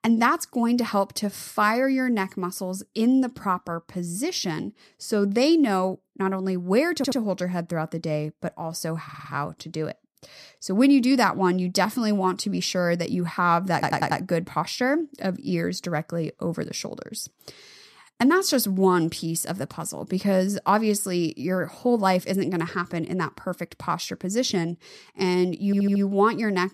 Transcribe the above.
And that's going to help to fire your neck muscles in the proper position so they know not only where to hold your head throughout the day, but also how to do it. So, when you do that one, you definitely want to be sure that you have that good posture of ears directly over the shoulders. And that's just one piece of the puzzle because obviously your whole life isn't going to happen in that perfect posture position. And you want your